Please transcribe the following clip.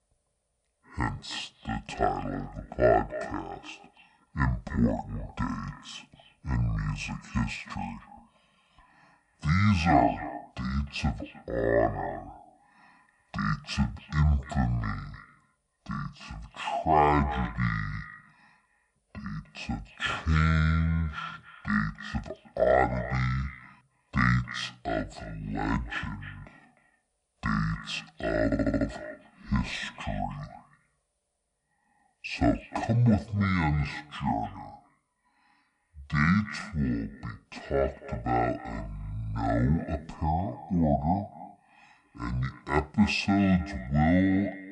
hence the title of the podcast important dates in music history these are dates of honor dates of infamy dates of tragedy dates of change dates of oddity dates of legend dates of history so, come with me on this journey. Dates will be talked about in no apparent order, and the episodes will,